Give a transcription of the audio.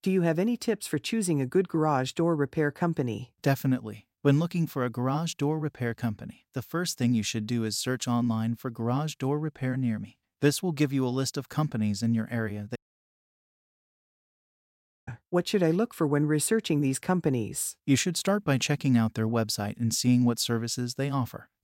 Do you have any tips for choosing a good garage door repair company? Definitely. When looking for a garage door repair company, the first thing you should do is search online for garage door repair near me. This will give you a list of companies in your area that What should I look for when researching these companies? You should start by checking out their website and seeing what services they offer.